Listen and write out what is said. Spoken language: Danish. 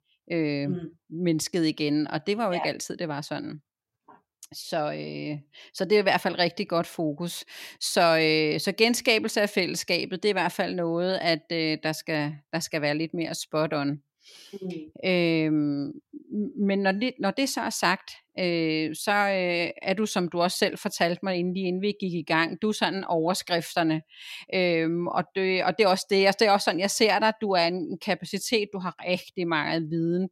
øh, mm. mennesket igen, og det var jo ja. ikke altid, det var sådan. Så, øh, så det er i hvert fald rigtig godt fokus. Så, øh, så genskabelse af fællesskabet, det er i hvert fald noget, at øh, der, skal, der skal være lidt mere spot on. Mm. Øh, men når det, når det så er sagt, så er du som du også selv fortalte mig lige inden vi gik i gang du er sådan overskrifterne og, det, og det, er også det, det er også sådan jeg ser dig, du er en kapacitet du har rigtig meget viden